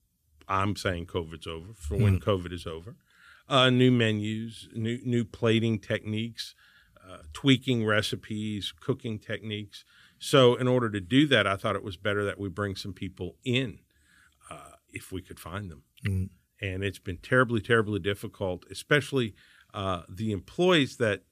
I'm saying COVID's over for when yeah. COVID is over. Uh, new menus, new, new plating techniques, uh, tweaking recipes, cooking techniques. So, in order to do that, I thought it was better that we bring some people in uh, if we could find them. Mm. And it's been terribly, terribly difficult, especially uh, the employees that